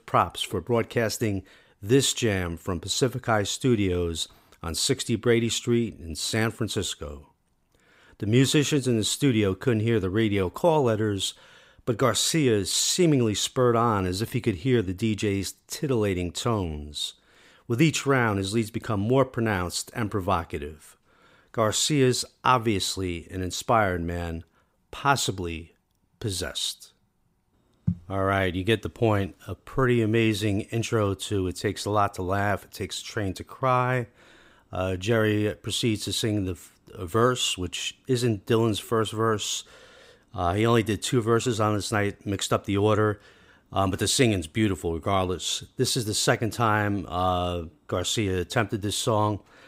props for broadcasting this jam from Pacific Eye Studios on 60 Brady Street in San Francisco. The musicians in the studio couldn't hear the radio call letters, but Garcia seemingly spurred on as if he could hear the DJ's titillating tones. With each round, his leads become more pronounced and provocative. Garcia's obviously an inspired man, possibly possessed. All right, you get the point. A pretty amazing intro to It Takes a Lot to Laugh, It Takes a Train to Cry. Uh, Jerry proceeds to sing the f- verse, which isn't Dylan's first verse. Uh, he only did two verses on this night, mixed up the order, um, but the singing's beautiful regardless. This is the second time uh, Garcia attempted this song.